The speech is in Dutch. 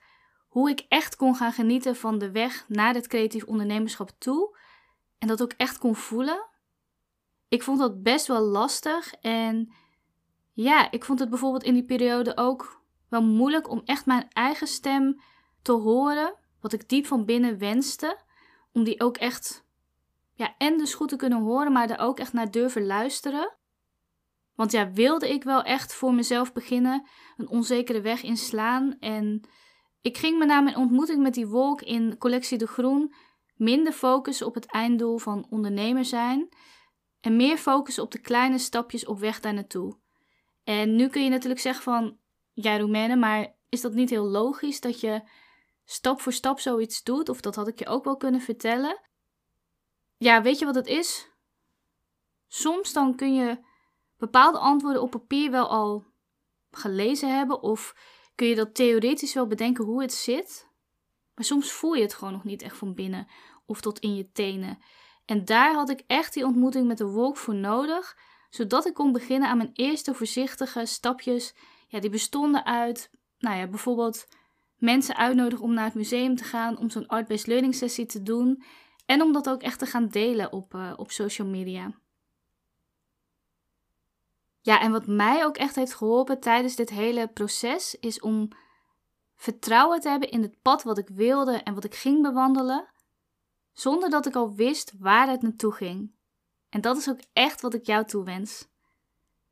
hoe ik echt kon gaan genieten van de weg naar het creatief ondernemerschap toe en dat ook echt kon voelen. Ik vond dat best wel lastig en ja, ik vond het bijvoorbeeld in die periode ook wel moeilijk om echt mijn eigen stem te horen wat ik diep van binnen wenste om die ook echt ja, en dus goed te kunnen horen maar er ook echt naar durven luisteren. Want ja, wilde ik wel echt voor mezelf beginnen, een onzekere weg inslaan en ik ging met name in ontmoeting met die wolk in collectie de groen, minder focus op het einddoel van ondernemer zijn en meer focus op de kleine stapjes op weg daar naartoe. En nu kun je natuurlijk zeggen van ja, Roumenne, maar is dat niet heel logisch dat je stap voor stap zoiets doet of dat had ik je ook wel kunnen vertellen? Ja, weet je wat het is? Soms dan kun je Bepaalde antwoorden op papier wel al gelezen hebben, of kun je dat theoretisch wel bedenken hoe het zit? Maar soms voel je het gewoon nog niet echt van binnen of tot in je tenen. En daar had ik echt die ontmoeting met de Wolk voor nodig, zodat ik kon beginnen aan mijn eerste voorzichtige stapjes. Ja, die bestonden uit, nou ja, bijvoorbeeld mensen uitnodigen om naar het museum te gaan, om zo'n art-based learning-sessie te doen, en om dat ook echt te gaan delen op, uh, op social media. Ja, en wat mij ook echt heeft geholpen tijdens dit hele proces is om vertrouwen te hebben in het pad wat ik wilde en wat ik ging bewandelen, zonder dat ik al wist waar het naartoe ging. En dat is ook echt wat ik jou toewens.